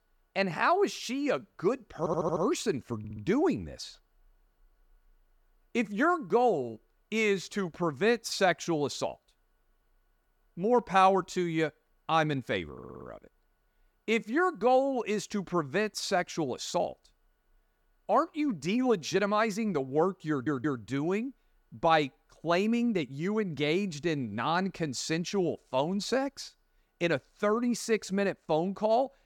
And how is she a good person for doing this? If your goal is to prevent sexual assault, more power to you. I'm in favor of it. If your goal is to prevent sexual assault, aren't you delegitimizing the work you're doing by claiming that you engaged in non consensual phone sex in a 36 minute phone call